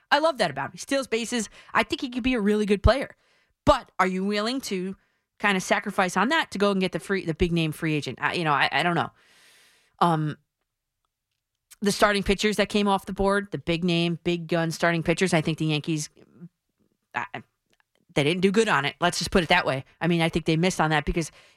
I love that about him. He steals bases. I think he could be a really good player. But are you willing to kind of sacrifice on that to go and get the free the big name free agent? I, you know, I, I don't know. Um, the starting pitchers that came off the board, the big name, big gun starting pitchers. I think the Yankees I, they didn't do good on it. Let's just put it that way. I mean, I think they missed on that because